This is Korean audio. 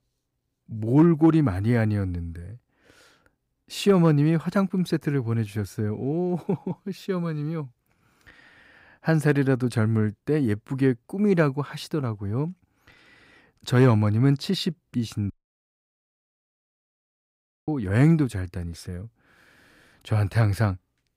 몰골이 많이 아니었는데 시어머님이 화장품 세트를 보내주셨어요. 오 시어머님이요. 한 살이라도 젊을 때 예쁘게 꾸미라고 하시더라고요. 저희 어머님은 70이신데 보시고 여행도 잘 다니세요. 저한테 항상